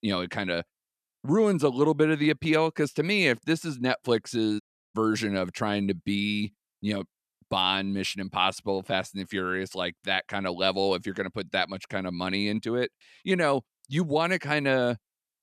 know it kind of ruins a little bit of the appeal because to me if this is netflix's version of trying to be you know bond mission impossible fast and the furious like that kind of level if you're going to put that much kind of money into it you know you want to kind of